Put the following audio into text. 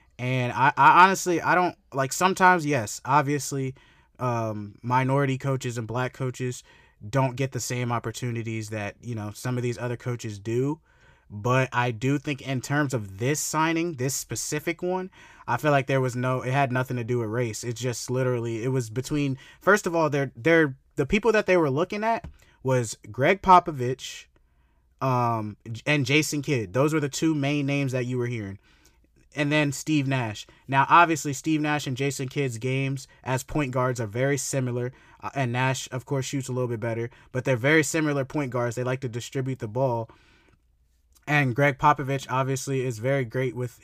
And I I honestly I don't like sometimes yes obviously um minority coaches and black coaches don't get the same opportunities that, you know, some of these other coaches do. But I do think in terms of this signing, this specific one, I feel like there was no it had nothing to do with race. It's just literally it was between first of all they're, they're, the people that they were looking at was Greg Popovich um and Jason Kidd. Those were the two main names that you were hearing and then Steve Nash. Now obviously Steve Nash and Jason Kidd's games as point guards are very similar and Nash of course shoots a little bit better, but they're very similar point guards. They like to distribute the ball. And Greg Popovich obviously is very great with